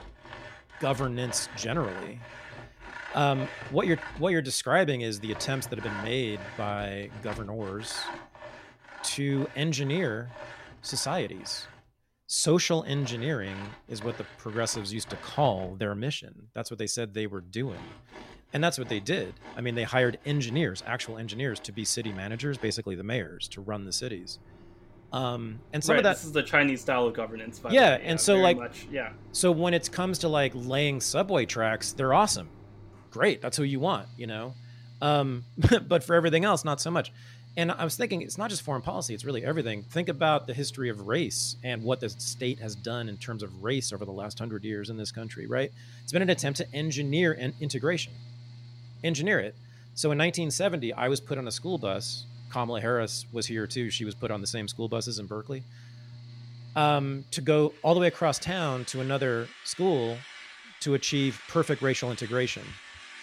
governance generally um, what you're what you're describing is the attempts that have been made by governors to engineer societies social engineering is what the progressives used to call their mission that's what they said they were doing and that's what they did. I mean, they hired engineers, actual engineers, to be city managers, basically the mayors, to run the cities. Um, and some right, of that this is the Chinese style of governance. But yeah, yeah. And so, like, much, yeah. So when it comes to like laying subway tracks, they're awesome, great. That's who you want, you know. Um, but for everything else, not so much. And I was thinking, it's not just foreign policy; it's really everything. Think about the history of race and what the state has done in terms of race over the last hundred years in this country. Right? It's been an attempt to engineer an integration engineer it so in 1970 I was put on a school bus Kamala Harris was here too she was put on the same school buses in Berkeley um to go all the way across town to another school to achieve perfect racial integration